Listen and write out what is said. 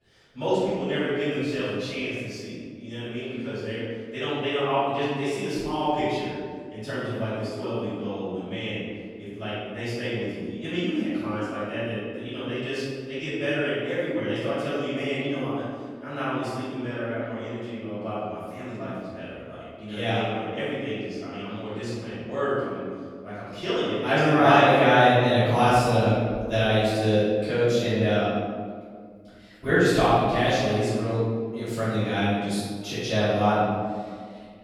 most people never give themselves a chance to see. You know what I mean? Because they they don't they don't I'll just they see the small picture in terms of like this 12 week goal and man if like they stay with you, I mean, you had clients like that, that that you know they just they get better in everywhere. They start telling you, man, you know, I, I'm not only sleeping better, I got more energy, blah blah blah, but my family life is better. Like you know, yeah. what I mean, like everything is. I mean, I'm more disciplined at work. I'm like I'm killing it. Just I remember in life. I had a guy in a class that I, that I used to coach, and uh we were just talking casually. He's a real you know, friendly guy, and we just chit chat a lot. And